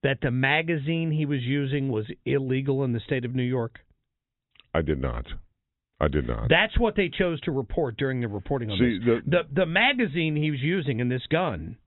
that the magazine he was using was illegal in the state of New York? I did not. I did not. That's what they chose to report during the reporting on See, this. The, the, the magazine he was using in this gun